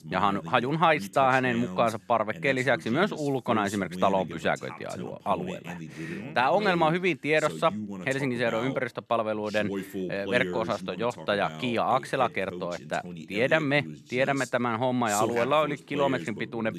Ja hajun haistaa hänen mukaansa parvekkeen lisäksi myös ulkona esimerkiksi talon pysäköintialueella. Mm. Tämä ongelma on hyvin tiedossa. Helsingin seudun ympäristöpalveluiden verkko Kia Aksela kertoo, että tiedämme, tiedämme, tämän homman ja alueella on yli kilometrin pituinen